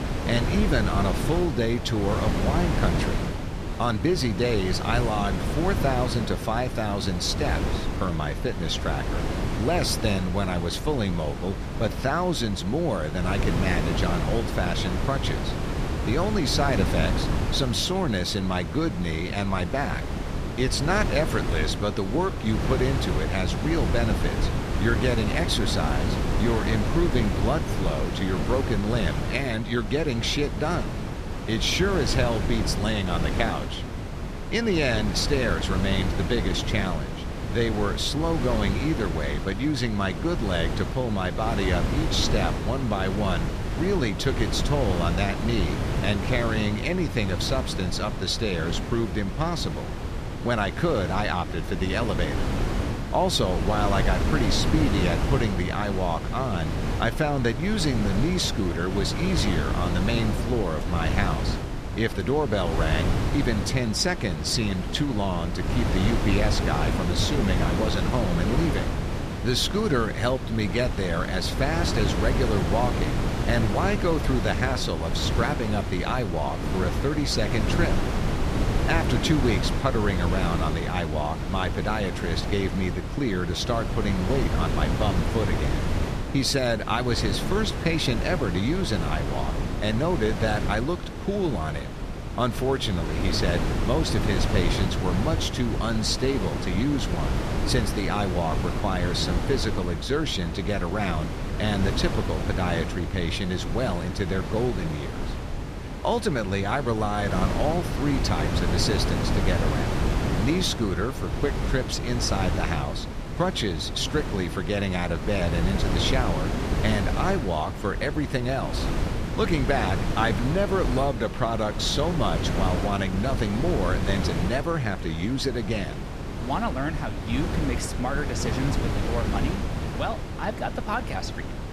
and even on a full-day tour of wine country. On busy days, I logged 4,000 to 5,000 steps per my fitness tracker, less than when I was fully mobile, but thousands more than I could manage on old-fashioned crutches. The only side effects: some soreness in my good knee and my back. It's not effortless, but the work you put into it has real benefits. You're getting exercise, you're improving blood flow to your broken limb, and you're getting shit done. It sure as hell beats laying on the couch. In the end, stairs remained the biggest challenge. They were slow going either way, but using my good leg to pull my body up each step one by one really took its toll on that knee, and carrying anything of substance up the stairs proved impossible. When I could, I opted for the elevator. Also, while I got pretty speedy at putting the iWalk on, I found that using the knee scooter was easier on the main floor of my house. If the doorbell rang, even 10 seconds seemed too long to keep the UPS guy from assuming I wasn't home and leaving. The scooter helped me get there as fast as regular walking, and why go through the hassle of strapping up the iWalk for a 30-second trip? After two weeks puttering around on the eye walk, my podiatrist gave me the clear to start putting weight on my bum foot again. He said I was his first patient ever to use an eye walk and noted that I looked cool on it. Unfortunately, he said most of his patients were much too unstable to use one since the eye walk requires some physical exertion to get around and the typical podiatry patient is well into their golden years ultimately i relied on all three types of assistance to get around knee scooter for quick trips inside the house crutches strictly for getting out of bed and into the shower and i walk for everything else. looking back i've never loved a product so much while wanting nothing more than to never have to use it again want to learn how you can make smarter decisions with your money well i've got the podcast for you